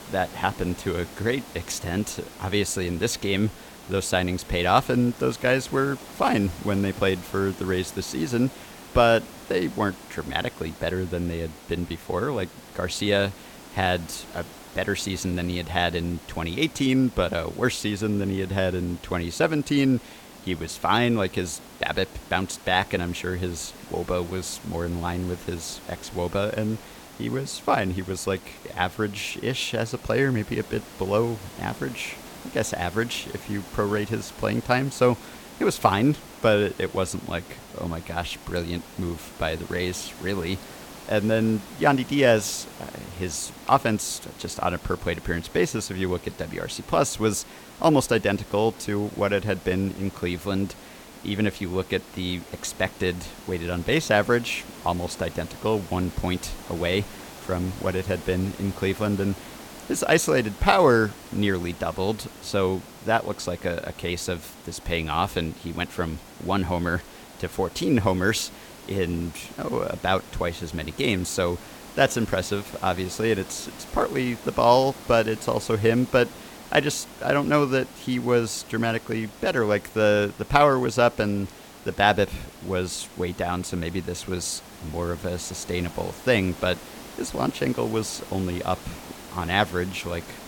that happened to a great extent. Obviously, in this game, those signings paid off and those guys were fine when they played for the Rays this season. But they weren't dramatically better than they had been before. Like Garcia had a better season than he had had in 2018, but a worse season than he had had in 2017. He was fine. Like his Babbitt bounced back, and I'm sure his Woba was more in line with his ex Woba, and he was fine. He was like average ish as a player, maybe a bit below average. I guess average if you prorate his playing time. So it was fine, but it wasn't like, oh my gosh, brilliant move by the Rays, really and then Yandy Diaz uh, his offense just on a per plate appearance basis if you look at wrc plus was almost identical to what it had been in Cleveland even if you look at the expected weighted on base average almost identical one point away from what it had been in Cleveland and his isolated power nearly doubled, so that looks like a, a case of this paying off. And he went from one homer to 14 homers in oh, about twice as many games. So that's impressive, obviously. And it's it's partly the ball, but it's also him. But I just I don't know that he was dramatically better. Like the, the power was up and. The Babip was way down, so maybe this was more of a sustainable thing, but his launch angle was only up on average, like